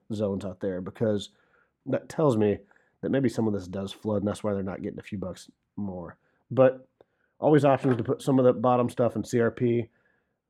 zones out there because that tells me that maybe some of this does flood, and that's why they're not getting a few bucks more. But always options to put some of the bottom stuff in crp